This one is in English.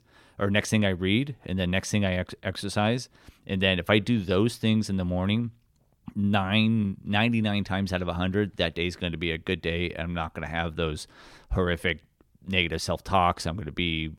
or next thing I read, and then next thing I ex- exercise. And then if I do those things in the morning, nine, 99 times out of 100, that day's going to be a good day, I'm not going to have those horrific, negative self talks, I'm going to be